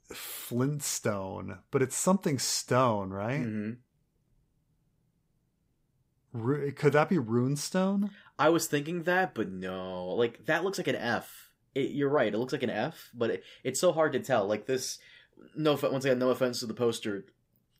Flintstone, but it's something stone, right mm. Mm-hmm could that be runestone i was thinking that but no like that looks like an f it, you're right it looks like an f but it, it's so hard to tell like this no once again no offense to the poster